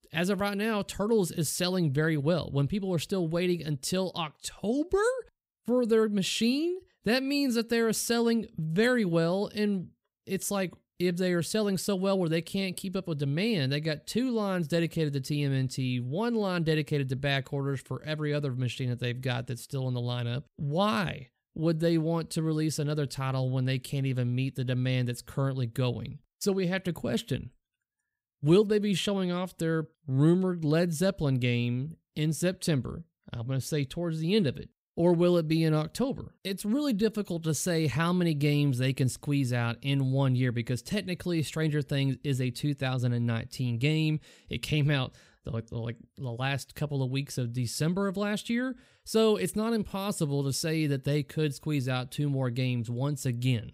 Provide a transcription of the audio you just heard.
as of right now, Turtles is selling very well. When people are still waiting until October for their machine, that means that they are selling very well. And it's like if they are selling so well where they can't keep up with demand, they got two lines dedicated to TMNT, one line dedicated to back orders for every other machine that they've got that's still in the lineup. Why? Would they want to release another title when they can't even meet the demand that's currently going? So we have to question will they be showing off their rumored Led Zeppelin game in September? I'm going to say towards the end of it. Or will it be in October? It's really difficult to say how many games they can squeeze out in one year because technically Stranger Things is a 2019 game. It came out. Like the last couple of weeks of December of last year. So it's not impossible to say that they could squeeze out two more games once again.